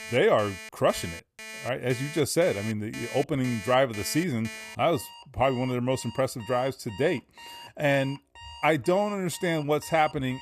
they are crushing it right as you just said i mean the opening drive of the season i was probably one of their most impressive drives to date and i don't understand what's happening